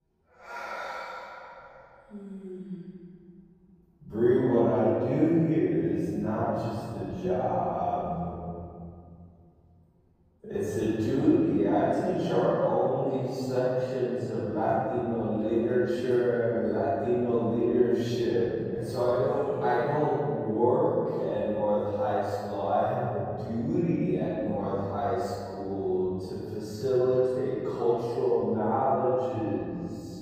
Brie, what I do here is not just a job, it's a duty. I teach our only sections of Latino literature and Latino leadership. And so I don't, yeah. I don't work at North High School. I have a duty at North High School to facilitate cultural knowledges